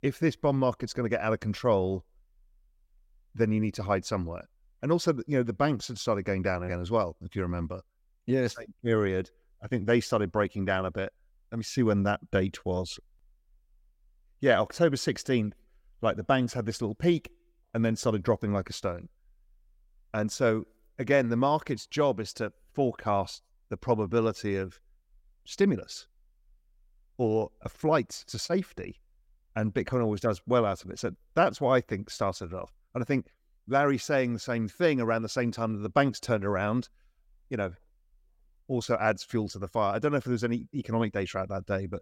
if this bond market's going to get out of control then you need to hide somewhere and also you know the banks had started going down again as well if you remember yes, period. i think they started breaking down a bit. let me see when that date was. yeah, october 16th, like the banks had this little peak and then started dropping like a stone. and so, again, the market's job is to forecast the probability of stimulus or a flight to safety. and bitcoin always does well out of it. so that's why i think started it off. and i think larry saying the same thing around the same time that the banks turned around, you know, also adds fuel to the fire. I don't know if there was any economic data out that day, but